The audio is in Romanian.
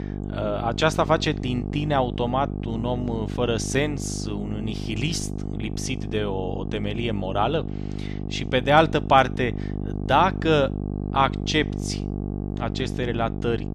Aceasta face din tine automat un om fără sens, un nihilist, lipsit de o, o temelie morală? Și pe de altă parte, dacă accepti aceste relatări